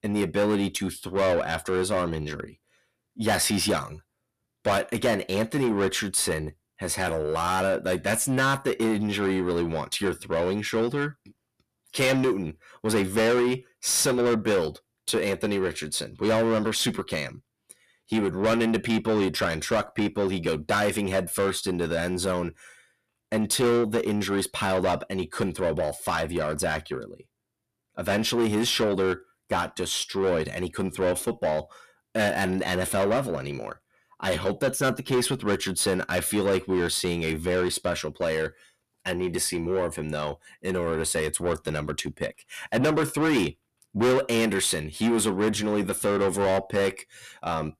and the ability to throw after his arm injury. Yes, he's young, but again, Anthony Richardson has had a lot of like that's not the injury you really want to your throwing shoulder. Cam Newton was a very similar build to Anthony Richardson. We all remember Super Cam. He would run into people, he'd try and truck people, he'd go diving headfirst into the end zone until the injuries piled up and he couldn't throw a ball five yards accurately. Eventually, his shoulder got destroyed and he couldn't throw a football at an NFL level anymore. I hope that's not the case with Richardson. I feel like we are seeing a very special player. I need to see more of him, though, in order to say it's worth the number two pick. At number three, Will Anderson. He was originally the third overall pick, um,